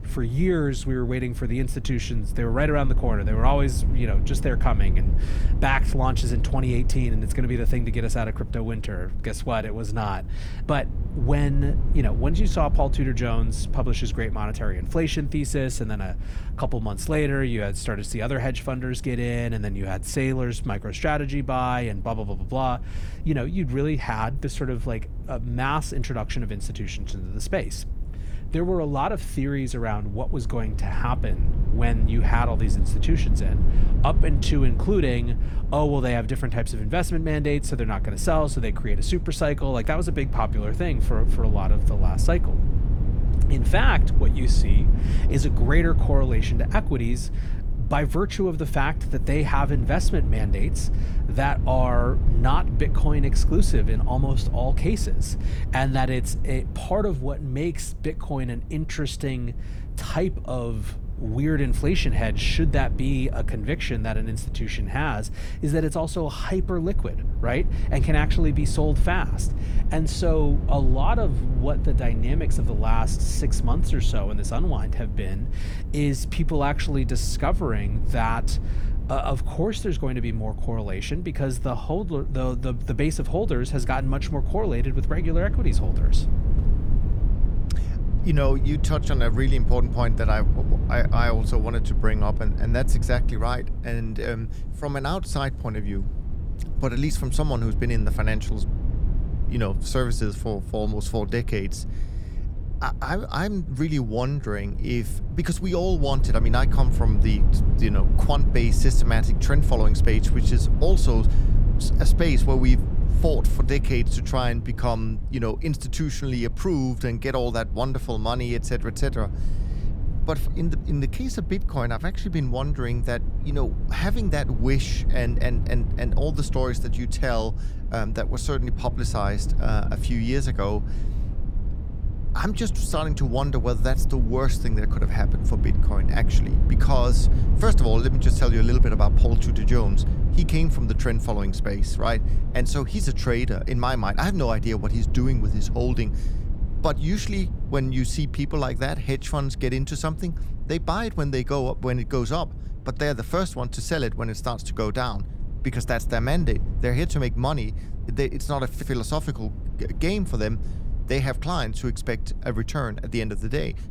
for years we were waiting for the institutions. They were right around the corner. They were always, you know, just there coming and backed launches in 2018, and it's going to be the thing to get us out of crypto winter. Guess what? It was not. But. When, you know, once you saw Paul Tudor Jones publish his great monetary inflation thesis, and then a couple months later you had started to see other hedge funders get in, and then you had Sailors MicroStrategy buy and blah blah blah blah blah, you know, you'd really had this sort of like a mass introduction of institutions into the space there were a lot of theories around what was going to happen when you had all these institutions in up into including oh well they have different types of investment mandates so they're not going to sell so they create a super cycle like that was a big popular thing for, for a lot of the last cycle in fact what you see is a greater correlation to equities by virtue of the fact that they have investment mandates that are not Bitcoin exclusive in almost all cases, and that it's a part of what makes Bitcoin an interesting type of. Weird inflation hedge, should that be a conviction that an institution has, is that it's also hyper liquid, right? and can actually be sold fast. And so a lot of what the dynamics of the last six months or so in this unwind have been is people actually discovering that uh, of course, there's going to be more correlation because the holder the, the the base of holders has gotten much more correlated with regular equities holders. You know, you touch on a really important point that I I also wanted to bring up, and, and that's exactly right. And um, from an outside point of view, but at least from someone who's been in the financials, you know, services for for almost four decades, I, I'm really wondering if because we all wanted. I mean, I come from the you know quant-based systematic trend-following space, which is also a space where we've. Fought for decades to try and become, you know, institutionally approved and get all that wonderful money, et cetera, et cetera, But in the in the case of Bitcoin, I've actually been wondering that, you know, having that wish and and and and all the stories that you tell um, that were certainly publicized uh, a few years ago. I'm just starting to wonder whether that's the worst thing that could have happened for Bitcoin, actually. Because first of all, let me just tell you a little bit about Paul Tudor Jones. He came from the trend-following space, right? And so he's a trader in my mind. I have no idea what he's doing with his holding, but usually when you see people like that, hedge funds get into something. They buy it when they go up, when it goes up. But they're the first one to sell it when it starts to go down, because that's their mandate. They're here to make money. It's not a philosophical game for them they have clients who expect a return at the end of the day